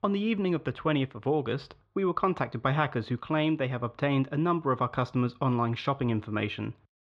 On the evening of the 20th of August, we were contacted by hackers who claimed they have obtained a number of our customers' online shopping information.